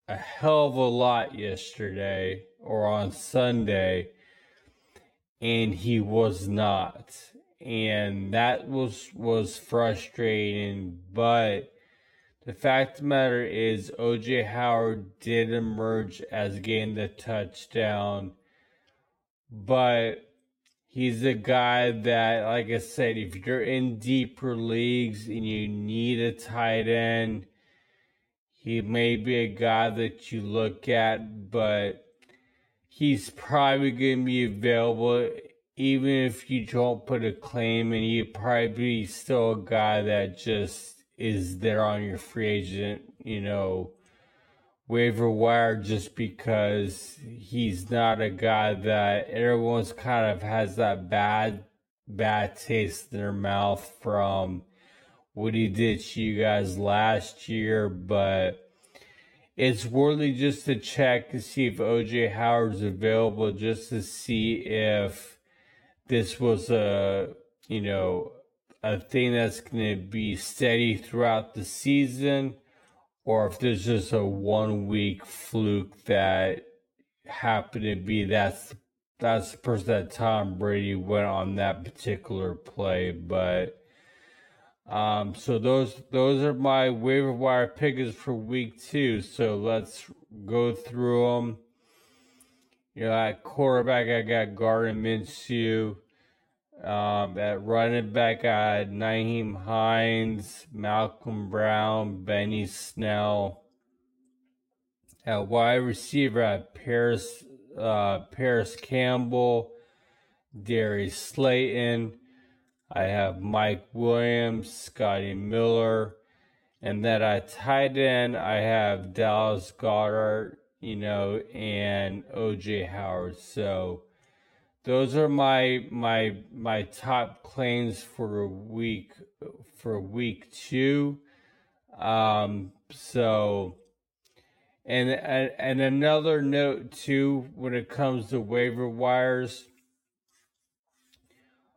a hell of a lot yesterday or on Sunday, and he was not. And that was, was frustrating. But the fact of the matter is, OJ Howard did emerge as getting the touchdown. But he's a guy that, like I said, if you're in deeper leagues and you need a tight end, he may be a guy that you look at, but he's probably gonna be available even if you don't put a claim in, he will probably be still a guy that just is there on your free agent, you know, waiver wire just because he's not a guy that everyone's kind of has that bad bad taste in their mouth from what he did to you guys last year. But it's worthy really just to check to see if O. J. Howard's available just to see if this was a you know, a thing that's gonna be steady throughout the season, or if there's just a one week fluke that happened to be that's that's the person that Tom Brady went on that particular play. But um, so those those are my waiver wire pickups for week two. So let's go through them. You know, at quarterback, I got Gardner Minshew. Um, at running back, I had Naheem Hines, Malcolm Brown, Benny Snell. At wide receiver, I have Paris uh, Paris Campbell, Darius Slayton. I have Mike Williams, Scotty Miller, and then at tight end, I have Dallas Goddard. You know, and OJ Howard. So those are my my my top claims for a week for week two. Um, so and and another note too, when it comes to waiver wires.